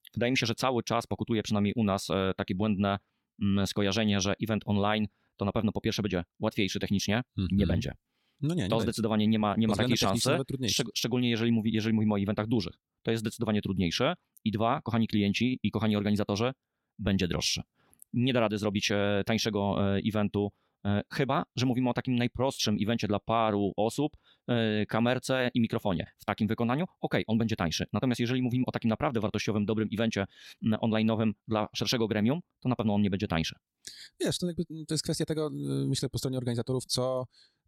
Wydaje mi się, że cały czas pokutuje przynajmniej u nas takie błędne skojarzenie, że event online to na pewno po pierwsze będzie łatwiejszy technicznie, hmm. nie hmm. będzie. No nie, nie to będzie. zdecydowanie nie ma, nie ma takiej szansy, nawet szczeg- szczególnie jeżeli, mówi, jeżeli mówimy o eventach dużych. To jest zdecydowanie trudniejsze i dwa, kochani klienci i kochani organizatorzy, będzie droższe. Nie da rady zrobić tańszego eventu. Chyba, że mówimy o takim najprostszym evencie dla paru osób, kamerce i mikrofonie. W takim wykonaniu, okej, okay, on będzie tańszy. Natomiast jeżeli mówimy o takim naprawdę wartościowym, dobrym evencie online'owym dla szerszego gremium, to na pewno on nie będzie tańszy. Wiesz, to, jakby to jest kwestia tego, myślę, po stronie organizatorów, co